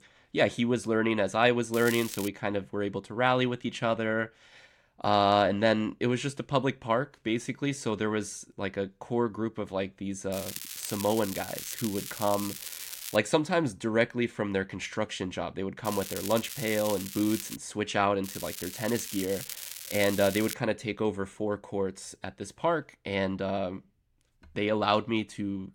yeah he was learning as I was learning so we kind of were able to rally with each other uh and then it was just a public park basically so there was like a core group of like these uh Samoan guys who would come like sometimes directly from their construction job they would come with their lunch pail and boots and switch out into like their tennis gear and uh, they would kind of take over four courts at this park and and uh, they allowed me to